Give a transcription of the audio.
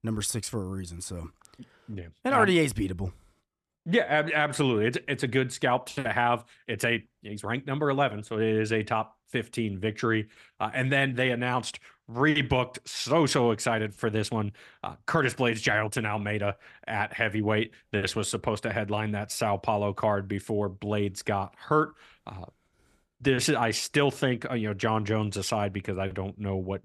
number six for a reason. So, yeah. and RDA is right. beatable. Yeah, ab- absolutely. It's it's a good scalp to have. It's a he's ranked number 11, so it is a top 15 victory. Uh, and then they announced rebooked so so excited for this one. Uh, Curtis Blades and Almeida at heavyweight. This was supposed to headline that Sao Paulo card before Blades got hurt. Uh, this is, I still think you know John Jones aside because I don't know what